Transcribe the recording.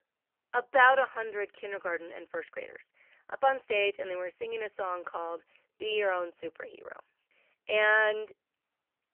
about a hundred kindergarten and first graders up on stage and they were singing a song called be your own superhero and